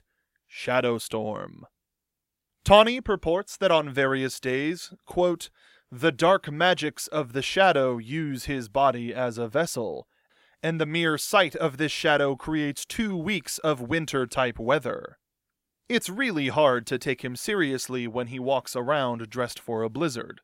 shadow storm. Tawney purports that on various days, quote, the dark magics of the shadow use his body as a vessel, and the mere sight of this shadow creates two weeks of winter-type weather. It’s really hard to take him seriously when he walks around dressed for a blizzard.